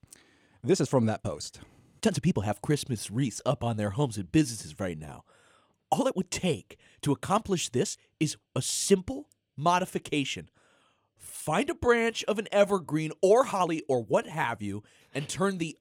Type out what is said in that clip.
This is from that post. Tons of people have Christmas wreaths up on their homes and businesses right now. All it would take to accomplish this is a simple modification. Find a branch of an evergreen or holly or what have you, and turn the